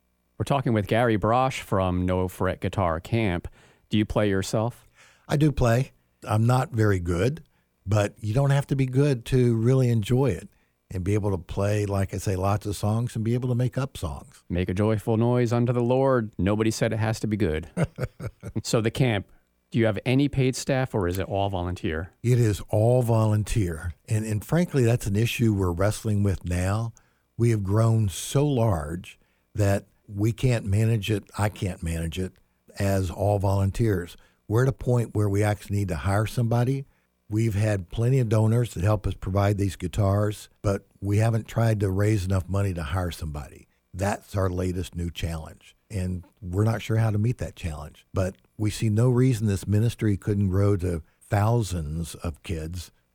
We're talking with Gary Brosh from No Fret Guitar Camp. Do you play yourself? I do play. I'm not very good, but you don't have to be good to really enjoy it and be able to play like I say lots of songs and be able to make up songs. Make a joyful noise unto the Lord. Nobody said it has to be good. so the camp, do you have any paid staff or is it all volunteer? It is all volunteer. And and frankly, that's an issue we're wrestling with now. We have grown so large that we can't manage it. I can't manage it. As all volunteers, we're at a point where we actually need to hire somebody. We've had plenty of donors to help us provide these guitars, but we haven't tried to raise enough money to hire somebody. That's our latest new challenge, and we're not sure how to meet that challenge. But we see no reason this ministry couldn't grow to thousands of kids,